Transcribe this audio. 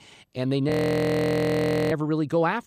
and they never really go